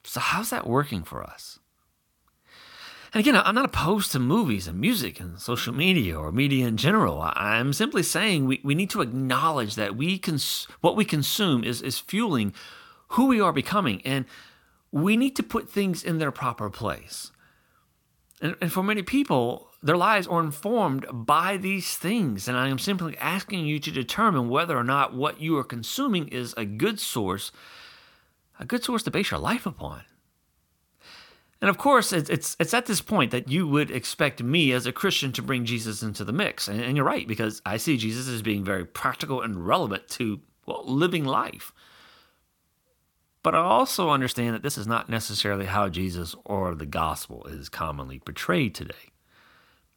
So, how's that working for us? And again, I'm not opposed to movies and music and social media or media in general. I'm simply saying we, we need to acknowledge that we cons- what we consume is, is fueling who we are becoming. And we need to put things in their proper place. And, and for many people, their lives are informed by these things. And I am simply asking you to determine whether or not what you are consuming is a good source, a good source to base your life upon. And of course, it's, it's it's at this point that you would expect me as a Christian to bring Jesus into the mix. And, and you're right, because I see Jesus as being very practical and relevant to well, living life. But I also understand that this is not necessarily how Jesus or the gospel is commonly portrayed today.